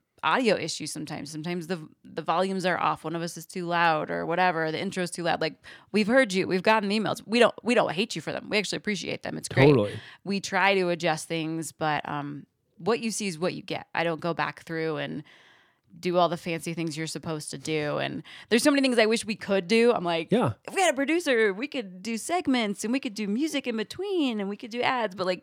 audio issues sometimes sometimes the, the volumes are off one of us is too loud or whatever the intro is too loud like we've heard you we've gotten emails we don't we don't hate you for them we actually appreciate them it's great totally. we try to adjust things but um, what you see is what you get i don't go back through and do all the fancy things you're supposed to do and there's so many things i wish we could do i'm like yeah if we had a producer we could do segments and we could do music in between and we could do ads but